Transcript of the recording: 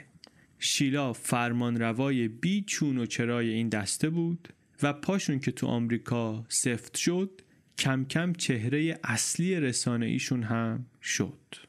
شیلا فرمان روای بی چون و چرای این دسته بود و پاشون که تو آمریکا سفت شد کم کم چهره اصلی رسانه ایشون هم شد